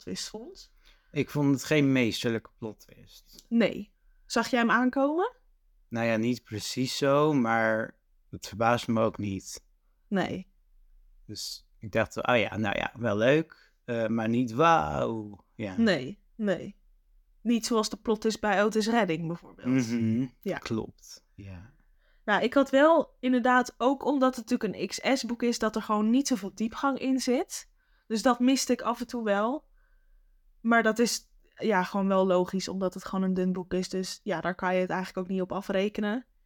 twist vond. ik vond het geen meesterlijke plot twist. nee. zag jij hem aankomen? nou ja, niet precies zo, maar het verbaasde me ook niet. nee. dus ik dacht oh ja, nou ja, wel leuk, uh, maar niet wauw. Yeah. nee, nee. Niet zoals de plot is bij Otis Redding, bijvoorbeeld. Mm-hmm. Ja, klopt. Ja, yeah. nou, ik had wel inderdaad ook, omdat het natuurlijk een XS-boek is, dat er gewoon niet zoveel diepgang in zit. Dus dat miste ik af en toe wel. Maar dat is ja, gewoon wel logisch, omdat het gewoon een dun boek is. Dus ja, daar kan je het eigenlijk ook niet op afrekenen.